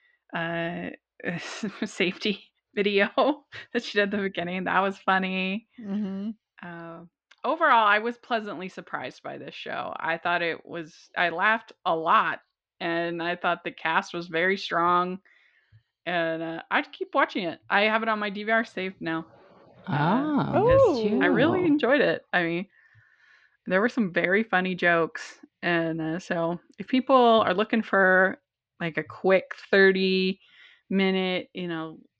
safety video that she did at the beginning. That was funny. Mm-hmm. Uh, overall, I was pleasantly surprised by this show. I thought it was, I laughed a lot and I thought the cast was very strong. And uh, I'd keep watching it. I have it on my DVR saved now. Ah, uh, oh, I, I really enjoyed it. I mean, there were some very funny jokes and uh, so if people are looking for like a quick 30 minute you know